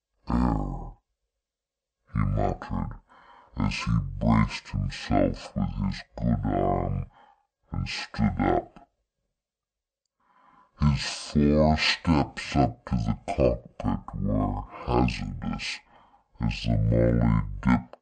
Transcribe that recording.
Air, he muttered as he braced himself with his good arm and stood up. His four steps up to the cockpit were hazardous as the Molly